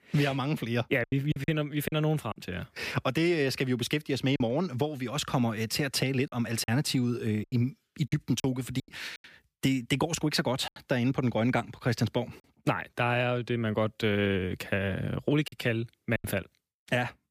vi har mange flere. Ja, vi finder, vi finder nogen frem til. Ja. Og det skal vi jo beskæftige os med i morgen, hvor vi også kommer til at tale lidt om alternativet øh, i, i dybden toge fordi det, det går sgu ikke så godt derinde på den grønne gang på Christiansborg. Nej, der er jo det man godt øh, kan roligt kan kalde mandefald Ja,